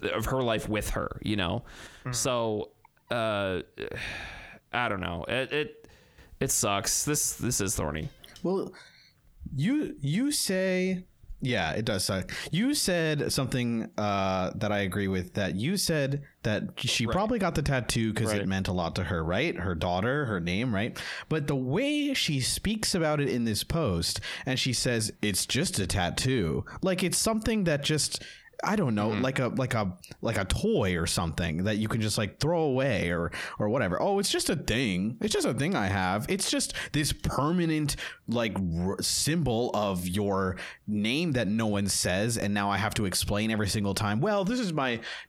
of her life with her, you know, mm. so, uh, I don't know, it, it, it sucks. This, this is thorny. Well you you say yeah it does suck you said something uh that i agree with that you said that she right. probably got the tattoo because right. it meant a lot to her right her daughter her name right but the way she speaks about it in this post and she says it's just a tattoo like it's something that just i don't know mm. like a like a like a toy or something that you can just like throw away or or whatever oh it's just a thing it's just a thing i have it's just this permanent like r- symbol of your name that no one says, and now I have to explain every single time. Well, this is my